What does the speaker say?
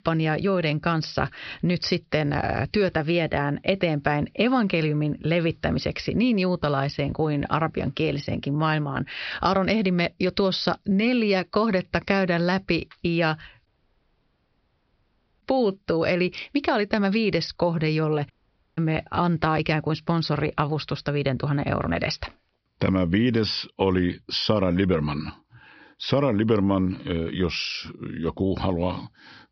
joiden kanssa nyt sitten työtä viedään eteenpäin evankeliumin levittämiseksi niin juutalaiseen kuin arabian kieliseenkin maailmaan. Aaron, ehdimme jo tuossa neljä kohdetta käydä läpi, ja puuttuu. Eli mikä oli tämä viides kohde, jolle saimme antaa ikään kuin sponsoriavustusta 5000 euron edestä? Tämä viides oli Sara Liberman. Sara Liberman, jos joku haluaa